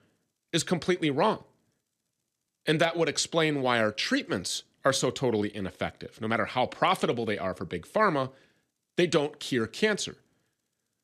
is completely wrong. And that would explain why our treatments are so totally ineffective. No matter how profitable they are for big pharma, they don't cure cancer